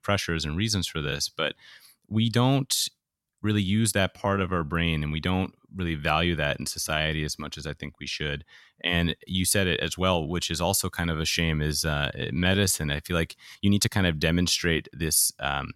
pressures and reasons for this, but we don't really use that part of our brain and we don't really value that in society as much as I think we should. And you said it as well, which is also kind of a shame, is uh, medicine. I feel like you need to kind of demonstrate this. Um,